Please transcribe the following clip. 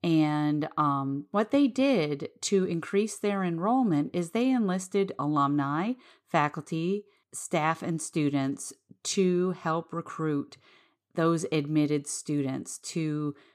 And um, what they did to increase their enrollment is they enlisted alumni, faculty, staff, and students. To help recruit those admitted students to